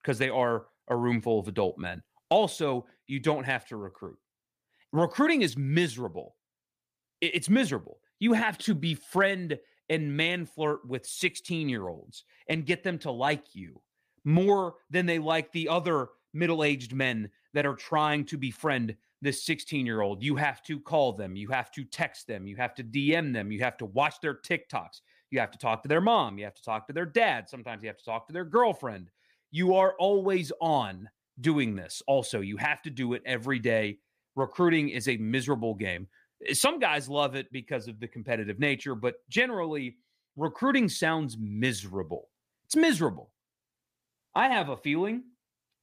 they are a room full of adult men. Also, you don't have to recruit. Recruiting is miserable. It's miserable. You have to befriend and man flirt with 16 year olds and get them to like you more than they like the other middle aged men that are trying to befriend this 16 year old. You have to call them, you have to text them, you have to DM them, you have to watch their TikToks, you have to talk to their mom, you have to talk to their dad. Sometimes you have to talk to their girlfriend. You are always on doing this, also. You have to do it every day. Recruiting is a miserable game. Some guys love it because of the competitive nature, but generally, recruiting sounds miserable. It's miserable. I have a feeling,